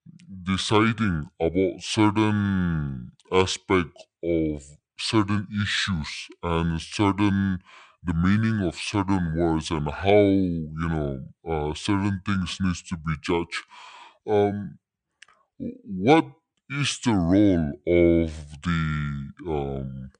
deciding about certain aspects of certain issues and certain the meaning of certain words and how you know uh, certain things need to be judged, um, what is the role of the um,